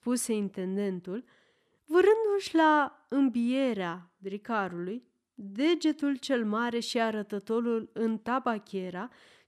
intendentul, vârându-și la îmbierea dricarului, degetul cel mare și arătătorul în tabachiera,